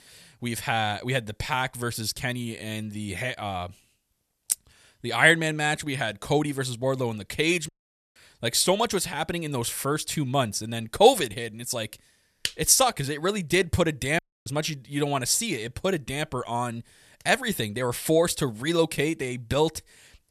we've had we had the pack versus kenny and the uh the iron man match we had cody versus Wardlow in the cage like so much was happening in those first two months and then covid hit and it's like it sucked because it really did put a damper as much as you don't want to see it it put a damper on everything they were forced to relocate they built